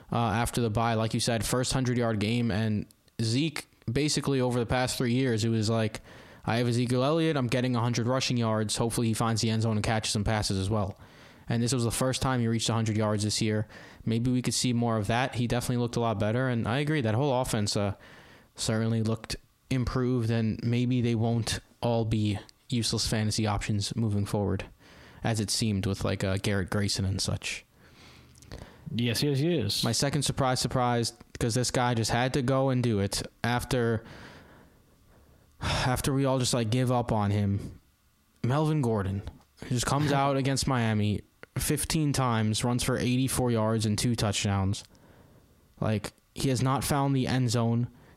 uh, after the bye. Like you said, first 100 yard game. And Zeke, basically, over the past three years, it was like, I have Ezekiel Elliott. I'm getting 100 rushing yards. Hopefully he finds the end zone and catches some passes as well. And this was the first time he reached 100 yards this year. Maybe we could see more of that. He definitely looked a lot better. And I agree. That whole offense uh, certainly looked improved. And maybe they won't all be useless fantasy options moving forward as it seemed with like uh, garrett grayson and such yes yes yes my second surprise surprise because this guy just had to go and do it after after we all just like give up on him melvin gordon just comes out against miami 15 times runs for 84 yards and two touchdowns like he has not found the end zone